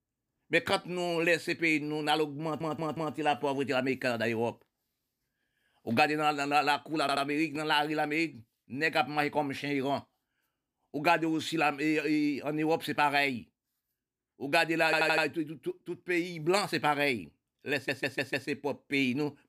Mais quand nous, ces pays, nous allons augmenter la pauvreté l'Amérique, dans l'Europe. Regardez dans la, la, la cour cool, de l'Amérique, dans la rue de l'Amérique, n'ayez pas comme chien Iran. Regardez aussi en Europe, c'est pareil. Regardez là, tout, tout, tout, tout pays blanc, c'est pareil. Lese pop peyi nou